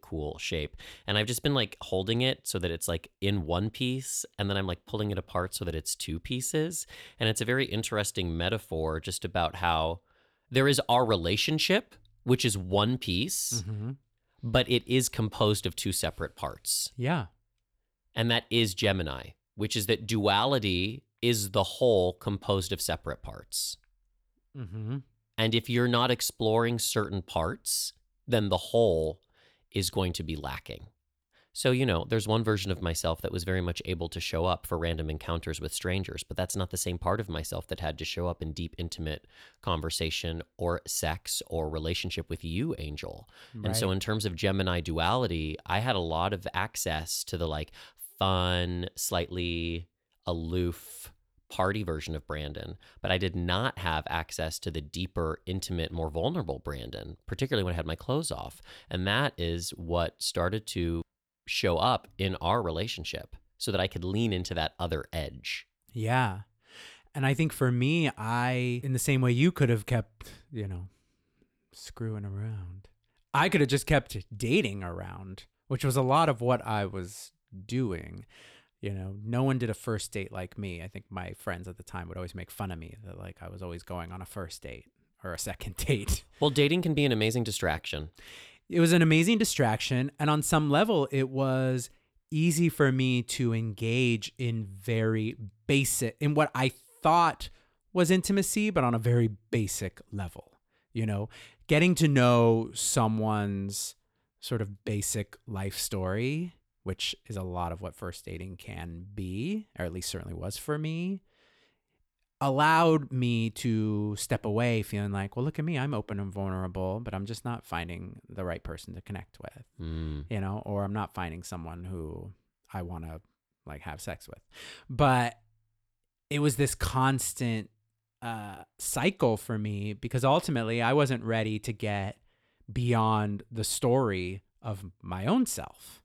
cool shape. And I've just been like holding it so that it's like in one piece. And then I'm like pulling it apart so that it's two pieces. And it's a very interesting metaphor just about how there is our relationship. Which is one piece, mm-hmm. but it is composed of two separate parts. Yeah. And that is Gemini, which is that duality is the whole composed of separate parts. Mm-hmm. And if you're not exploring certain parts, then the whole is going to be lacking. So, you know, there's one version of myself that was very much able to show up for random encounters with strangers, but that's not the same part of myself that had to show up in deep, intimate conversation or sex or relationship with you, Angel. Right. And so, in terms of Gemini duality, I had a lot of access to the like fun, slightly aloof party version of Brandon, but I did not have access to the deeper, intimate, more vulnerable Brandon, particularly when I had my clothes off. And that is what started to. Show up in our relationship so that I could lean into that other edge. Yeah. And I think for me, I, in the same way you could have kept, you know, screwing around, I could have just kept dating around, which was a lot of what I was doing. You know, no one did a first date like me. I think my friends at the time would always make fun of me that, like, I was always going on a first date or a second date. Well, dating can be an amazing distraction. It was an amazing distraction. And on some level, it was easy for me to engage in very basic, in what I thought was intimacy, but on a very basic level. You know, getting to know someone's sort of basic life story, which is a lot of what first dating can be, or at least certainly was for me. Allowed me to step away feeling like, well, look at me, I'm open and vulnerable, but I'm just not finding the right person to connect with, mm. you know, or I'm not finding someone who I want to like have sex with. But it was this constant uh, cycle for me because ultimately I wasn't ready to get beyond the story of my own self,